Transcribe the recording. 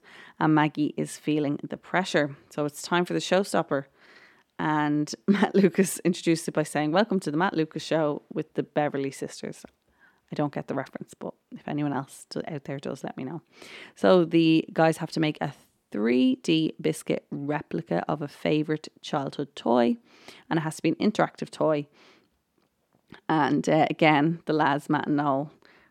and Maggie is feeling the pressure. So it's time for the showstopper. And Matt Lucas introduced it by saying, Welcome to the Matt Lucas show with the Beverly sisters. I don't get the reference, but if anyone else out there does, let me know. So the guys have to make a 3D biscuit replica of a favorite childhood toy, and it has to be an interactive toy. And uh, again, the lads, Matt and Noel,